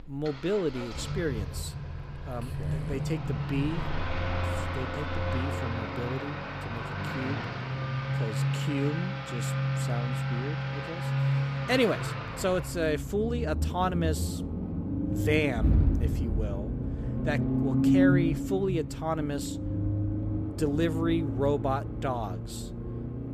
Mobility Experience. Um, They they take the B, they take the B from mobility to make a cube because cube just sounds weird, I guess. Anyways, so it's a fully autonomous van, if you will, that will carry fully autonomous delivery robot dogs.